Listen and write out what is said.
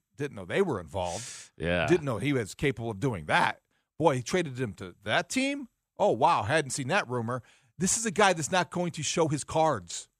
didn't know they were involved. Yeah, didn't know he was capable of doing that. Boy, he traded him to that team. Oh wow, hadn't seen that rumor. This is a guy that's not going to show his cards.